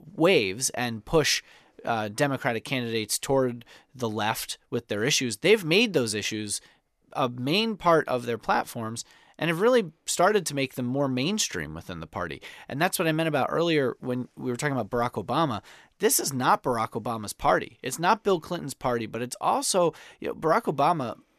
waves and push uh, Democratic candidates toward the left with their issues they've made those issues a main part of their platforms and have really started to make them more mainstream within the party. and that's what i meant about earlier when we were talking about barack obama. this is not barack obama's party. it's not bill clinton's party. but it's also, you know, barack obama